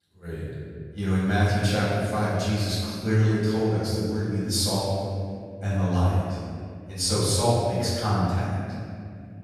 right? You know, in Matthew chapter five, Jesus clearly told us that we're to be the salt and the light. And so, salt makes contact;